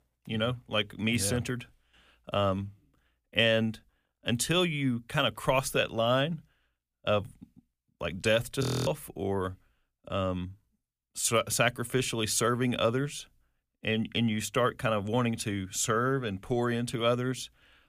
you know, like me-centered. Yeah. Um, and until you kind of cross that line of like death to self or um, so sacrificially serving others, and and you start kind of wanting to serve and pour into others,